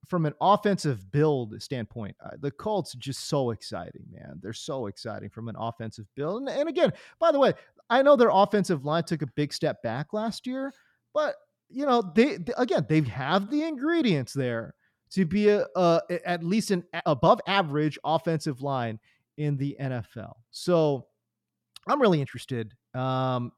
from an offensive build standpoint, uh, the Colts are just so exciting, man. They're so exciting from an offensive build. And, and again, by the way, I know their offensive line took a big step back last year, but you know, they, they again, they have the ingredients there to be a, a, a at least an a, above average offensive line in the NFL. So I'm really interested. Um,